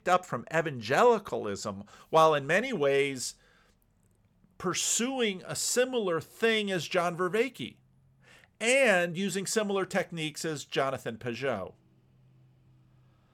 up from evangelicalism, while in many ways pursuing a similar thing as John Verveke and using similar techniques as Jonathan Peugeot.